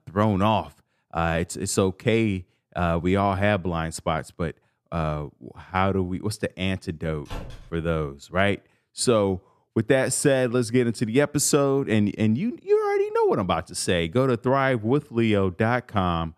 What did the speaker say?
thrown off. Uh, it's it's okay. Uh, we all have blind spots, but uh, how do we? What's the antidote for those? Right. So, with that said, let's get into the episode. And and you you already know what I'm about to say. Go to thrivewithleo.com